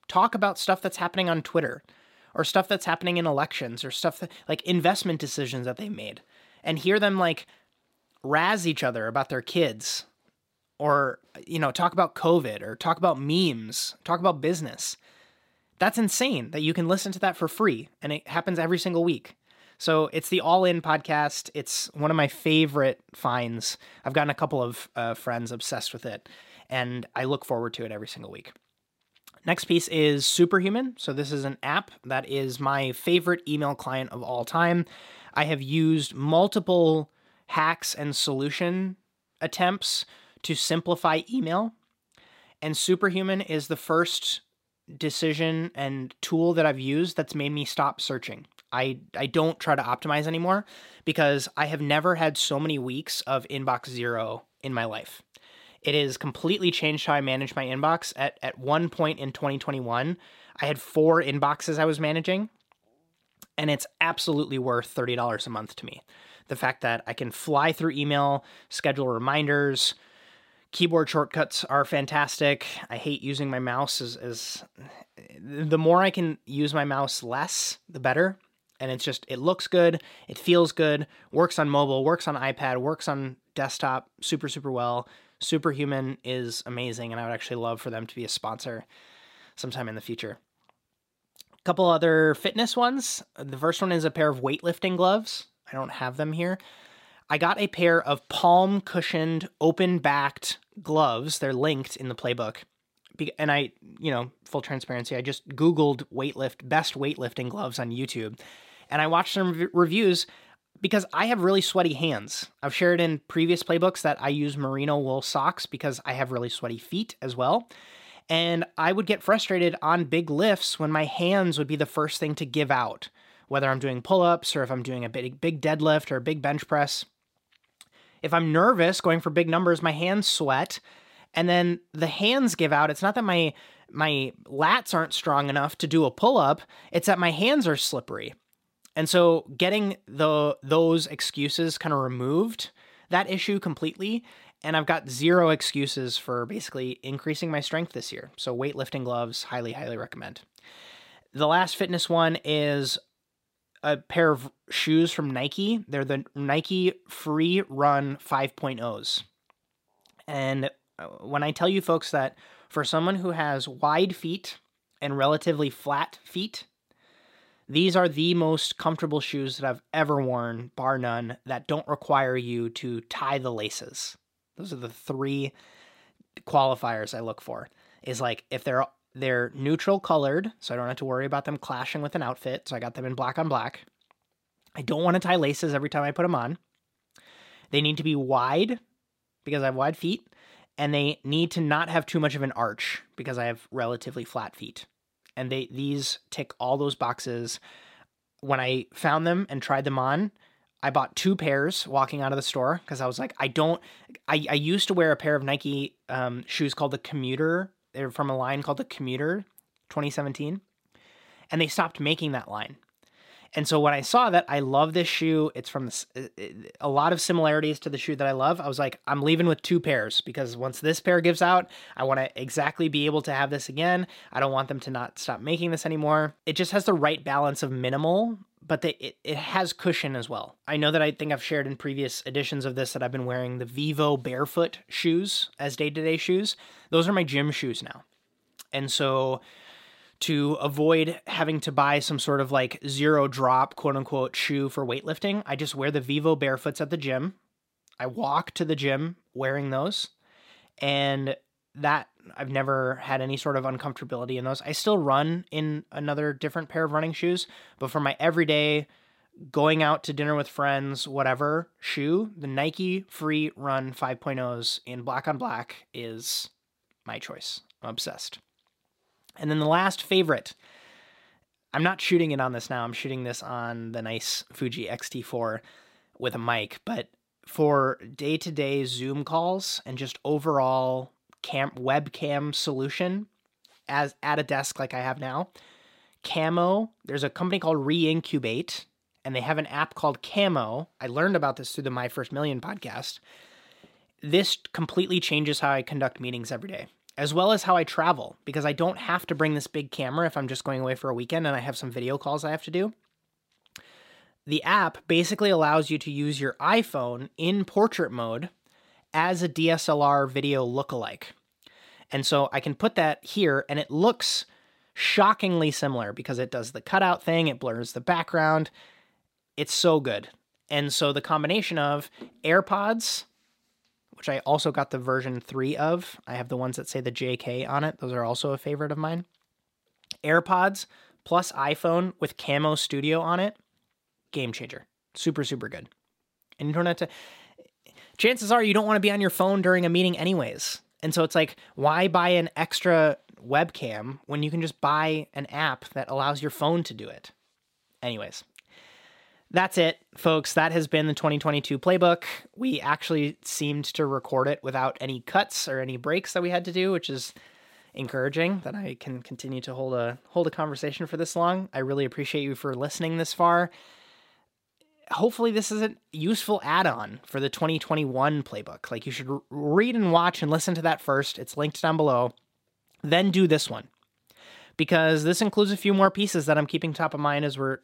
talk about stuff that's happening on twitter or stuff that's happening in elections or stuff that, like investment decisions that they made and hear them like razz each other about their kids or you know talk about covid or talk about memes talk about business that's insane that you can listen to that for free and it happens every single week so, it's the all in podcast. It's one of my favorite finds. I've gotten a couple of uh, friends obsessed with it, and I look forward to it every single week. Next piece is Superhuman. So, this is an app that is my favorite email client of all time. I have used multiple hacks and solution attempts to simplify email. And Superhuman is the first decision and tool that I've used that's made me stop searching. I, I don't try to optimize anymore because I have never had so many weeks of inbox zero in my life. It has completely changed how I manage my inbox. At, at one point in 2021, I had four inboxes I was managing, and it's absolutely worth $30 a month to me. The fact that I can fly through email, schedule reminders, keyboard shortcuts are fantastic. I hate using my mouse, As, as the more I can use my mouse less, the better and it's just it looks good it feels good works on mobile works on ipad works on desktop super super well superhuman is amazing and i would actually love for them to be a sponsor sometime in the future a couple other fitness ones the first one is a pair of weightlifting gloves i don't have them here i got a pair of palm cushioned open backed gloves they're linked in the playbook and i you know full transparency i just googled weightlift best weightlifting gloves on youtube and I watched some reviews because I have really sweaty hands. I've shared in previous playbooks that I use merino wool socks because I have really sweaty feet as well. And I would get frustrated on big lifts when my hands would be the first thing to give out, whether I'm doing pull ups or if I'm doing a big deadlift or a big bench press. If I'm nervous going for big numbers, my hands sweat and then the hands give out. It's not that my, my lats aren't strong enough to do a pull up, it's that my hands are slippery. And so, getting the, those excuses kind of removed that issue completely. And I've got zero excuses for basically increasing my strength this year. So, weightlifting gloves, highly, highly recommend. The last fitness one is a pair of shoes from Nike. They're the Nike Free Run 5.0s. And when I tell you folks that for someone who has wide feet and relatively flat feet, these are the most comfortable shoes that i've ever worn bar none that don't require you to tie the laces those are the three qualifiers i look for is like if they're, they're neutral colored so i don't have to worry about them clashing with an outfit so i got them in black on black i don't want to tie laces every time i put them on they need to be wide because i have wide feet and they need to not have too much of an arch because i have relatively flat feet and they, these tick all those boxes. When I found them and tried them on, I bought two pairs walking out of the store because I was like, I don't, I, I used to wear a pair of Nike um, shoes called the Commuter. They're from a line called the Commuter 2017, and they stopped making that line. And so, when I saw that, I love this shoe. It's from a lot of similarities to the shoe that I love. I was like, I'm leaving with two pairs because once this pair gives out, I want to exactly be able to have this again. I don't want them to not stop making this anymore. It just has the right balance of minimal, but it has cushion as well. I know that I think I've shared in previous editions of this that I've been wearing the Vivo barefoot shoes as day to day shoes. Those are my gym shoes now. And so. To avoid having to buy some sort of like zero drop quote unquote shoe for weightlifting, I just wear the Vivo barefoots at the gym. I walk to the gym wearing those. And that, I've never had any sort of uncomfortability in those. I still run in another different pair of running shoes, but for my everyday going out to dinner with friends, whatever shoe, the Nike Free Run 5.0s in black on black is my choice. I'm obsessed. And then the last favorite—I'm not shooting it on this now. I'm shooting this on the nice Fuji XT4 with a mic. But for day-to-day Zoom calls and just overall camp, webcam solution as at a desk like I have now, Camo. There's a company called Reincubate, and they have an app called Camo. I learned about this through the My First Million podcast. This completely changes how I conduct meetings every day. As well as how I travel, because I don't have to bring this big camera if I'm just going away for a weekend and I have some video calls I have to do. The app basically allows you to use your iPhone in portrait mode as a DSLR video lookalike. And so I can put that here and it looks shockingly similar because it does the cutout thing, it blurs the background. It's so good. And so the combination of AirPods, which I also got the version 3 of. I have the ones that say the JK on it. Those are also a favorite of mine. AirPods plus iPhone with Camo Studio on it. Game changer. Super super good. And you don't have to. chances are you don't want to be on your phone during a meeting anyways. And so it's like why buy an extra webcam when you can just buy an app that allows your phone to do it. Anyways, that's it folks. That has been the 2022 playbook. We actually seemed to record it without any cuts or any breaks that we had to do, which is encouraging that I can continue to hold a hold a conversation for this long. I really appreciate you for listening this far. Hopefully this is a useful add-on for the 2021 playbook. Like you should read and watch and listen to that first. It's linked down below. Then do this one. Because this includes a few more pieces that I'm keeping top of mind as we're